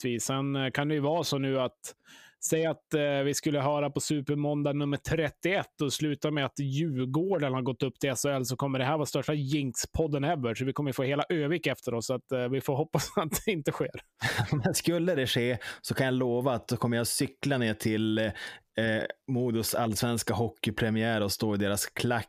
Sen eh, kan det ju vara så nu att Säg att eh, vi skulle höra på Supermåndag nummer 31 och sluta med att Djurgården har gått upp till SHL, så kommer det här vara största jinx-podden ever. Så vi kommer få hela Övik efter oss, så att, eh, vi får hoppas att det inte sker. skulle det ske så kan jag lova att då kommer jag cykla ner till eh, Modos allsvenska hockeypremiär och stå i deras